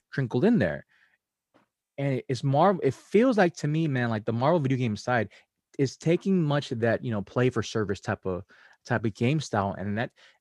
crinkled in there and it, it's more it feels like to me man like the marvel video game side is taking much of that you know play for service type of type of game style and that